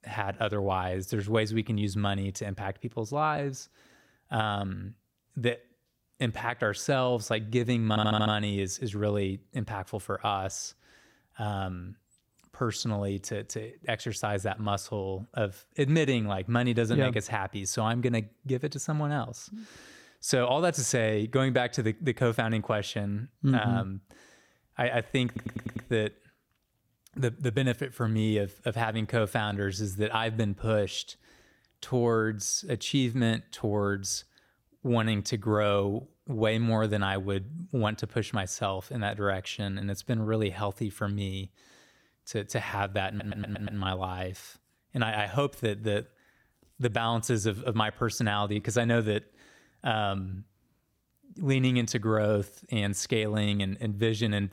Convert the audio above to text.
had otherwise. there's ways we can use money to impact people's lives um, that impact ourselves. like giving money is, is really impactful for us um, personally to, to exercise that muscle of admitting like money doesn't yeah. make us happy, so i'm going to give it to someone else. Mm-hmm. So all that to say, going back to the, the co-founding question, mm-hmm. um, I, I think that the, the benefit for me of, of having co-founders is that I've been pushed towards achievement, towards wanting to grow way more than I would want to push myself in that direction, and it's been really healthy for me to, to have that in my life. And I, I hope that that the balances of, of my personality, because I know that. Um, leaning into growth and scaling and, and vision and